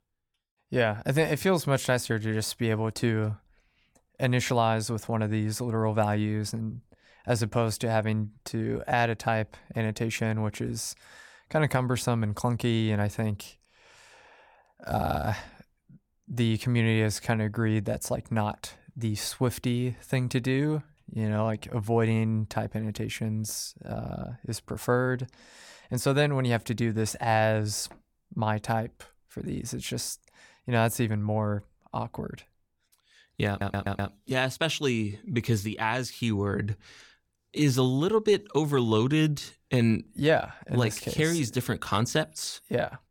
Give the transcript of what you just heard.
Yeah, I think it feels much nicer to just be able to. Initialize with one of these literal values, and as opposed to having to add a type annotation, which is kind of cumbersome and clunky. And I think uh, the community has kind of agreed that's like not the swifty thing to do, you know, like avoiding type annotations uh, is preferred. And so then when you have to do this as my type for these, it's just, you know, that's even more awkward. Yeah, yeah, especially because the as keyword is a little bit overloaded and, yeah, in like this case. carries different concepts, yeah,